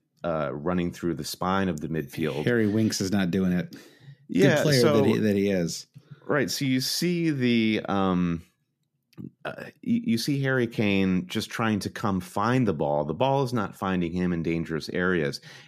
running through the spine of the midfield. Harry Winks is not doing it. Good yeah, player so, that, he, that he is. Right. So you see the. Um, uh, you see, Harry Kane just trying to come find the ball. The ball is not finding him in dangerous areas.